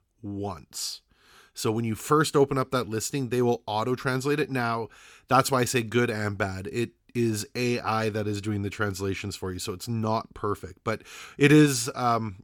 once so when you first open up that listing they will auto translate it now that's why i say good and bad it is ai that is doing the translations for you so it's not perfect but it is um,